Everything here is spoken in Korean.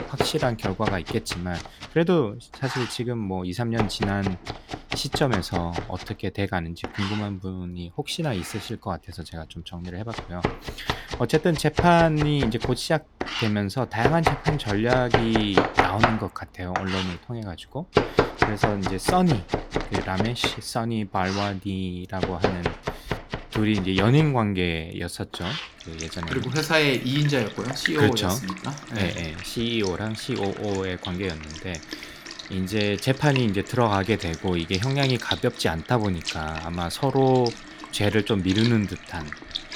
확실한 결과가 있겠지만 그래도 사실 지금 뭐 2, 3년 지난 시점에서 어떻게 돼가는지 궁금한 분이 혹시나 있으실 것 같아서 제가 좀 정리를 해봤고요. 어쨌든 재판이 이제 곧 시작되면서 다양한 재판 전략이 나오는 것 같아요 언론을 통해 가지고 그래서 이제 써니 그 라메시 써니 발와디라고 하는 둘이 이제 연인 관계였었죠. 예전에 그리고 회사의 이인자였고요 CEO였으니까 그렇죠. 네. 예, 예. CEO랑 COO의 관계였는데 이제 재판이 이제 들어가게 되고 이게 형량이 가볍지 않다 보니까 아마 서로 죄를 좀 미루는 듯한